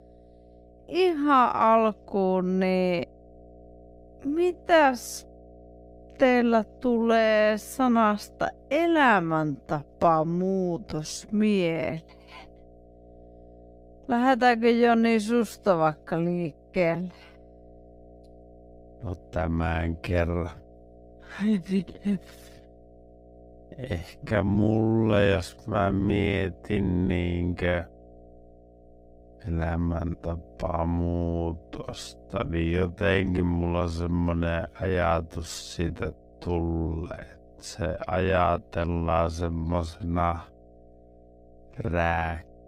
ihan alkuun niin mitä teillä tulee sanasta elämäntapa-muutos mieleen. Lähdetäänkö Joni susta vaikka liikkeelle? No tämän kerran. I Ehkä mulle, jos mä mietin niinkö elämäntapa-muutosta, niin jotenkin mulla on semmoinen ajatus siitä, tullut, se ajatellaan semmoisena